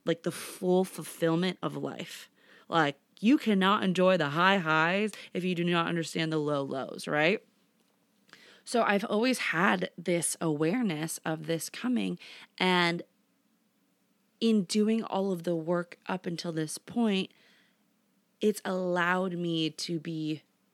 like the full fulfillment of life. Like you cannot enjoy the high highs if you do not understand the low lows, right? So I've always had this awareness of this coming and in doing all of the work up until this point, it's allowed me to be